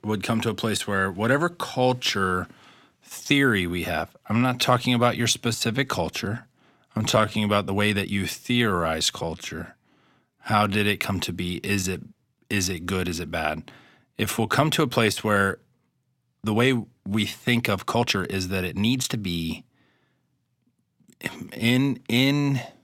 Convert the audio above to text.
would come to a place where whatever culture theory we have, I'm not talking about your specific culture, I'm talking about the way that you theorize culture. How did it come to be? Is it, is it good? Is it bad? If we'll come to a place where the way we think of culture is that it needs to be in, in